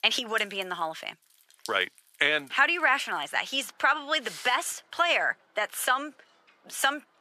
And he wouldn't be in the Hall of Fame. Right. And How do you rationalize that? He's probably the best player that some some